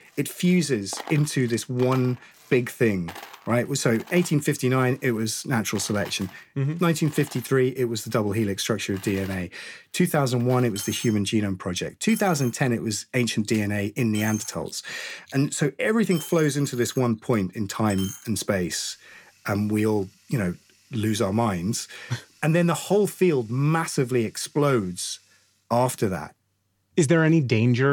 it fuses into this one big thing. Right. So 1859, it was natural selection. Mm-hmm. 1953, it was the double helix structure of DNA. 2001, it was the Human Genome Project. 2010, it was ancient DNA in Neanderthals. And so everything flows into this one point in time and space. And we all, you know, lose our minds. and then the whole field massively explodes after that. Is there any